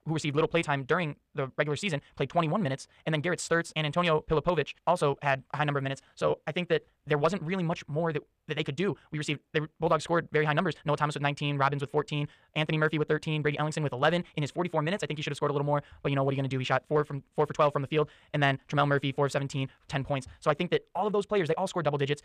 who received little play time during the regular season played 21 minutes and then Garrett Sturts and Antonio Pilipovic also had a high number of minutes so i think that there wasn't really much more that that they could do we received the bulldogs scored very high numbers Noah Thomas with 19 Robbins with 14 Anthony Murphy with 13, Brady Ellingson with 11 in his 44 minutes. I think he should have scored a little more, but you know what are you going to do? He shot 4 from 4 for 12 from the field and then Tremel Murphy 4 of 17, 10 points. So I think that all of those players, they all scored double digits.